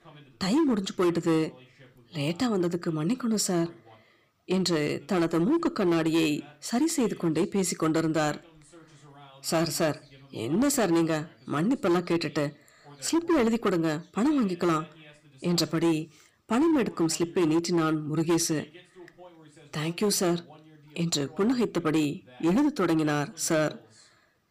time முடிஞ்சு போய்ட்டுது லேட்டாக வந்ததுக்கு மன்னிக்கணும் சார் என்று தனது மூக்கு கண்ணாடியை சரி செய்து கொண்டே பேசிக்கொண்டிருந்தார் சார் சார் என்ன சார் நீங்கள் மன்னிப்பெல்லாம் கேட்டுட்டு ஸ்லிப்பில் எழுதி கொடுங்க பணம் வாங்கிக்கலாம் என்றபடி பணம் எடுக்கும் ஸ்லிப்பை நீட்டினான் முருகேசு தேங்க்யூ சார் என்று புன்னகைத்தபடி எழுத தொடங்கினார் சார்